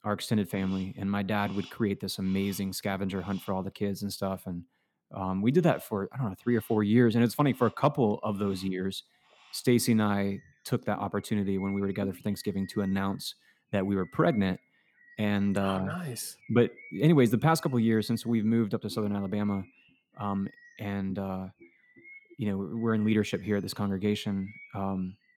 our extended family and my dad would create this amazing scavenger hunt for all the kids and stuff and um, we did that for i don't know three or four years and it's funny for a couple of those years stacy and i Took that opportunity when we were together for Thanksgiving to announce that we were pregnant. And uh, oh, nice, but anyways, the past couple of years since we've moved up to Southern Alabama, um, and uh, you know we're in leadership here at this congregation,